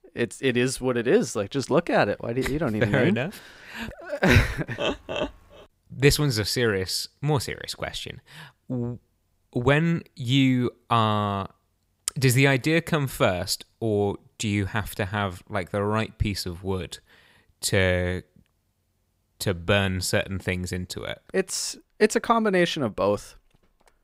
it's it is what it is. Like just look at it. Why do you don't even know? This one's a serious more serious question. When you are does the idea come first or do you have to have like the right piece of wood to to burn certain things into it? It's it's a combination of both.